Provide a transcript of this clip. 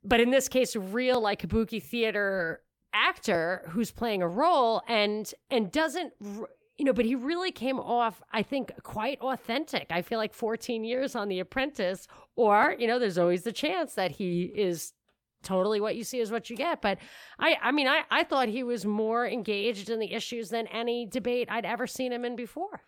but in this case real like kabuki theater actor who's playing a role and and doesn't re- you know, but he really came off I think quite authentic. I feel like 14 years on the apprentice or, you know, there's always the chance that he is totally what you see is what you get, but I I mean, I I thought he was more engaged in the issues than any debate I'd ever seen him in before.